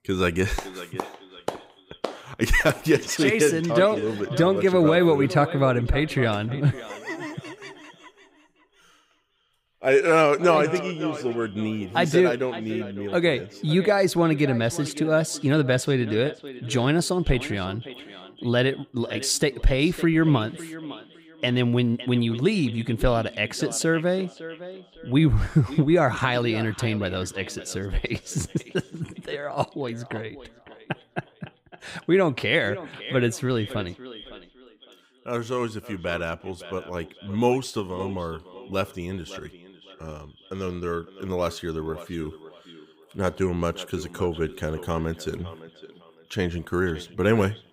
Because I, I guess. Jason, we don't don't, don't give away food. what we talk about in Patreon. I, uh, no, I think he used the word need. He I said, do. I don't need meal. Okay. Plans. You guys want to get a message to us? You know, the best way to do it? Join us on Patreon. Let it like stay, pay for your month. And then when, when you leave, you can fill out an exit survey. We, we are highly entertained by those exit surveys, they're always great. we don't care, but it's really funny. Now, there's always a few bad apples, but like most of them are left the industry. Um, and then there, in the last year, there were a few not doing much because of COVID kind of comments and changing careers. But anyway,